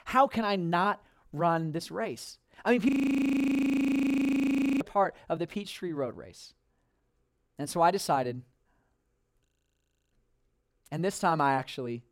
how can I not run this race? I mean, people a part of the Peachtree Road race. And so I decided, And this time I actually